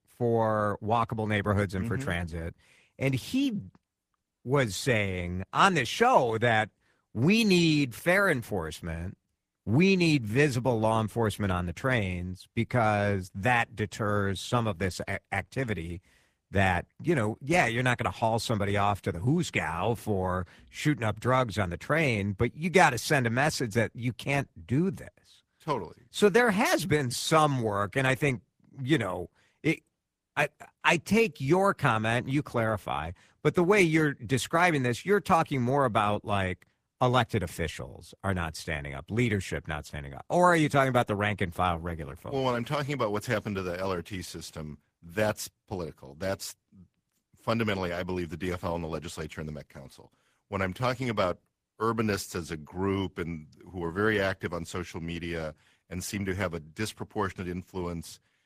for walkable neighborhoods and mm-hmm. for transit. And he was saying on this show that we need fair enforcement. We need visible law enforcement on the trains because that deters some of this a- activity. That you know, yeah, you're not going to haul somebody off to the who's gal for shooting up drugs on the train, but you got to send a message that you can't do this. Totally. So there has been some work, and I think you know, it, I I take your comment. You clarify, but the way you're describing this, you're talking more about like. Elected officials are not standing up, leadership not standing up. Or are you talking about the rank and file regular folks? Well when I'm talking about what's happened to the LRT system, that's political. That's fundamentally, I believe, the DFL and the legislature and the Met Council. When I'm talking about urbanists as a group and who are very active on social media and seem to have a disproportionate influence